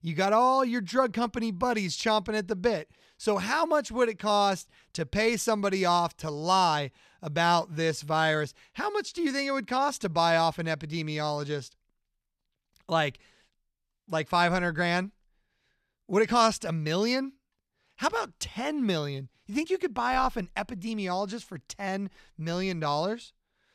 you got all your drug company buddies chomping at the bit. So, how much would it cost to pay somebody off to lie about this virus? How much do you think it would cost to buy off an epidemiologist? Like, like 500 grand? Would it cost a million? How about 10 million? You think you could buy off an epidemiologist for $10 million?